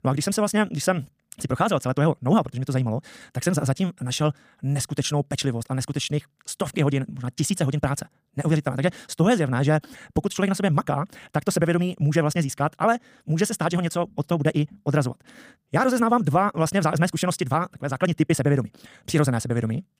No a když jsem se vlastně, když jsem si procházel celé to jeho know-how, protože mě to zajímalo, tak jsem zatím našel neskutečnou pečlivost a neskutečných stovky hodin, možná tisíce hodin práce. Neuvěřitelné. Takže z toho je zjevné, že pokud člověk na sobě maká, tak to sebevědomí může vlastně získat, ale může se stát, že ho něco od toho bude i odrazovat. Já rozeznávám dva vlastně z mé zkušenosti, dva takové základní typy sebevědomí. Přirozené sebevědomí.